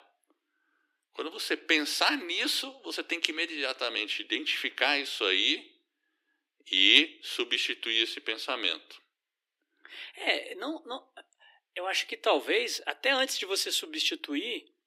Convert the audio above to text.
Quando você pensar nisso, você tem que imediatamente identificar isso aí e substituir esse pensamento é, não, não, eu acho que talvez, até antes de você substituir,